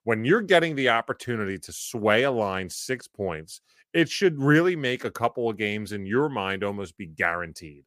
when you're getting the opportunity to sway a line 6 points, it should really make a couple of games in your mind almost be guaranteed.